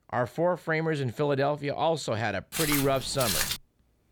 our four framers in Philadelphia also had a pretty rough summer.